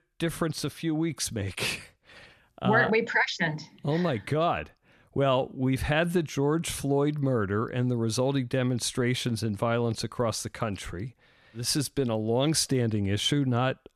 difference a few weeks make. Uh, weren't we prescient? Oh my God. Well, we've had the George Floyd murder and the resulting demonstrations and violence across the country. This has been a long-standing issue not